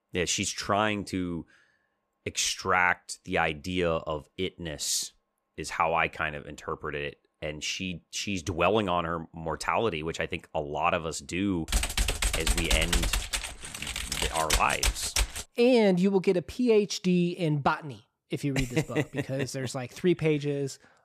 yeah, she's trying to extract the idea of itness is how I kind of interpret it. and she she's dwelling on her mortality, which I think a lot of us do as we end th- our lives. And you will get a PhD in botany if you read this book because there's like three pages